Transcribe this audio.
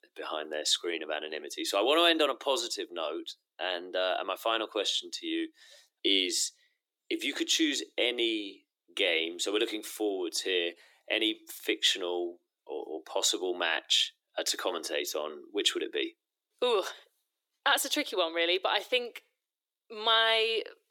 behind their screen of anonymity so i want to end on a positive note and, uh, and my final question to you is if you could choose any game so we're looking forward to here, any fictional or, or possible match uh, to commentate on which would it be oh that's a tricky one really but i think my